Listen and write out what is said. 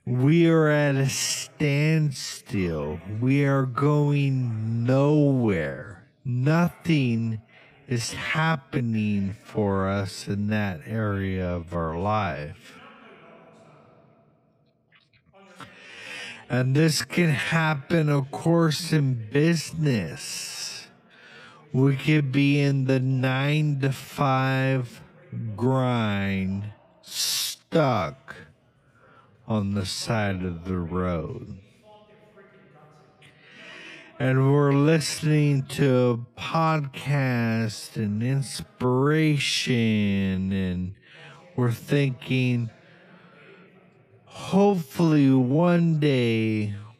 We are at a standstill. We are going nowhere. Nothing is happening for us in that area of our life. And this can happen, of course, in business. We could be in the nine to five grind, stuck on the side of the road. And we're listening to a podcast and inspiration, and we're thinking, hopefully one day